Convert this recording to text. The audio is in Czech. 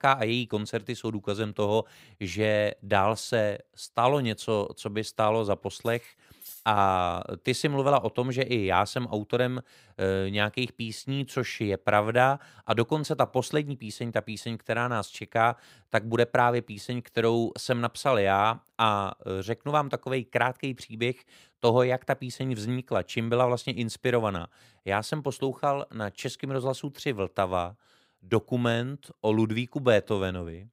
a její koncerty jsou důkazem toho, že dál se stalo něco, co by stálo za poslech. A ty si mluvila o tom, že i já jsem autorem nějakých písní, což je pravda a dokonce ta poslední píseň, ta píseň, která nás čeká, tak bude právě píseň, kterou jsem napsal já a řeknu vám takový krátkej příběh toho, jak ta píseň vznikla, čím byla vlastně inspirovaná. Já jsem poslouchal na českém rozhlasu 3 Vltava dokument o Ludvíku Beethovenovi